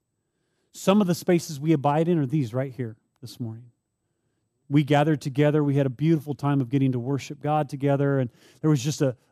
Some of the spaces we abide in are these right here this morning. We gathered together. We had a beautiful time of getting to worship God together. And there was just a,